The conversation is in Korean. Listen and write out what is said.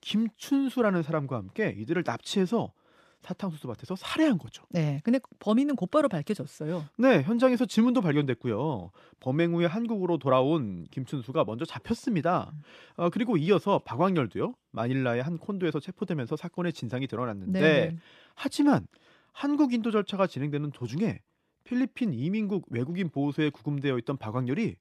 김춘수라는 사람과 함께 이들을 납치해서 사탕수수밭에서 살해한 거죠. 네, 근데 범인은 곧바로 밝혀졌어요. 네, 현장에서 지문도 발견됐고요. 범행 후에 한국으로 돌아온 김춘수가 먼저 잡혔습니다. 음. 어, 그리고 이어서 박광렬도요, 마닐라의 한 콘도에서 체포되면서 사건의 진상이 드러났는데, 네네. 하지만. 한국 인도 절차가 진행되는 도중에 필리핀 이민국 외국인 보호소에 구금되어 있던 박광열이